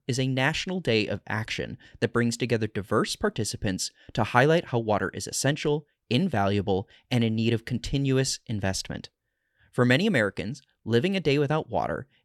is a national day of action that brings together diverse participants to highlight how water is essential, invaluable, and in need of continuous investment. For many Americans, living a day without water